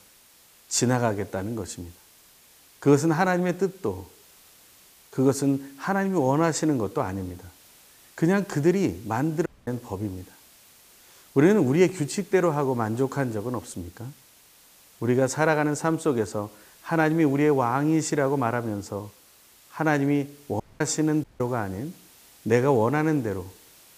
지나가겠다는 것입니다. 그것은 하나님의 뜻도 그것은 하나님이 원하시는 것도 아닙니다. 그냥 그들이 만들어낸 법입니다. 우리는 우리의 규칙대로 하고 만족한 적은 없습니까? 우리가 살아가는 삶 속에서 하나님이 우리의 왕이시라고 말하면서 하나님이 원하시는 대로가 아닌 내가 원하는 대로,